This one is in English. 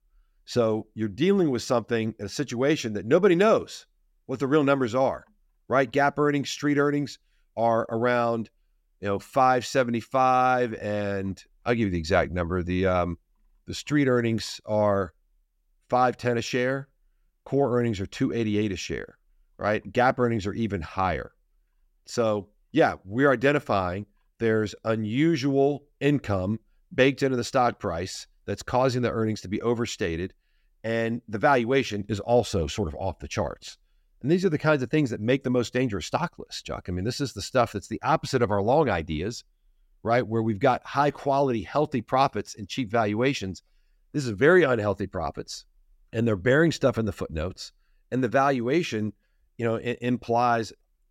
So you're dealing with something, a situation that nobody knows what the real numbers are, right? Gap earnings, street earnings are around, you know, five seventy five. And I'll give you the exact number. The um, the street earnings are five ten a share. Core earnings are two eighty eight a share, right? Gap earnings are even higher. So yeah, we're identifying. There's unusual income baked into the stock price that's causing the earnings to be overstated, and the valuation is also sort of off the charts. And these are the kinds of things that make the most dangerous stock list, Chuck. I mean, this is the stuff that's the opposite of our long ideas, right? Where we've got high quality, healthy profits and cheap valuations. This is very unhealthy profits, and they're bearing stuff in the footnotes. And the valuation, you know, it implies